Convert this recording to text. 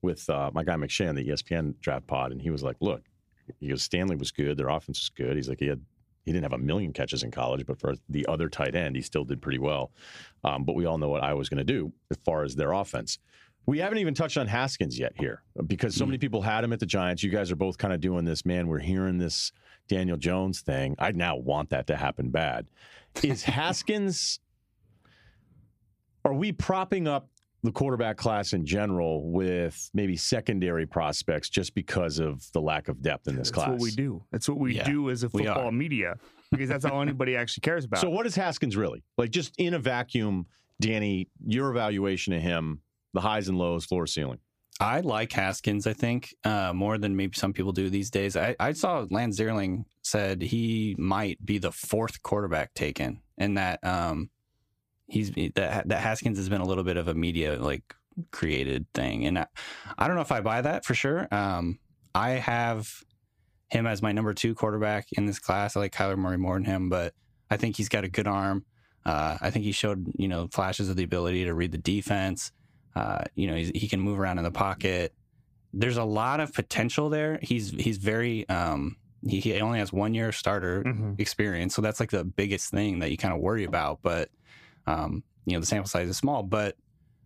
with uh, my guy mcshann the espn draft pod and he was like look he goes, stanley was good their offense was good he's like he had he didn't have a million catches in college but for the other tight end he still did pretty well um, but we all know what i was going to do as far as their offense we haven't even touched on Haskins yet here because so many people had him at the Giants. You guys are both kind of doing this, man, we're hearing this Daniel Jones thing. I'd now want that to happen bad. Is Haskins, are we propping up the quarterback class in general with maybe secondary prospects just because of the lack of depth in this that's class? That's what we do. That's what we yeah, do as a football we media because that's all anybody actually cares about. So, what is Haskins really? Like, just in a vacuum, Danny, your evaluation of him. The highs and lows, floor ceiling. I like Haskins. I think uh, more than maybe some people do these days. I, I saw Land Zierling said he might be the fourth quarterback taken, and that um, he's that that Haskins has been a little bit of a media like created thing. And I, I don't know if I buy that for sure. Um, I have him as my number two quarterback in this class. I like Kyler Murray more than him, but I think he's got a good arm. Uh, I think he showed you know flashes of the ability to read the defense. Uh, you know he's, he can move around in the pocket there's a lot of potential there he's he's very um he, he only has one year starter mm-hmm. experience so that's like the biggest thing that you kind of worry about but um, you know the sample size is small but